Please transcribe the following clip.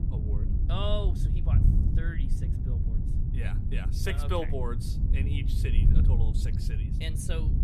award. Oh, so he bought 36 billboards. Yeah, yeah, six uh, okay. billboards in each city, a total of six cities. And so